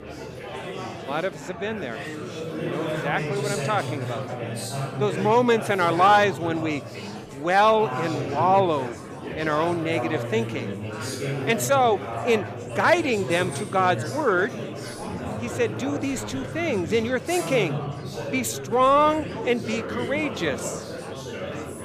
A lot of us have been there, and you know exactly what I'm talking about. Those moments in our lives when we dwell and wallow in our own negative thinking. And so, in guiding them to God's word, He said, Do these two things in your thinking be strong and be courageous.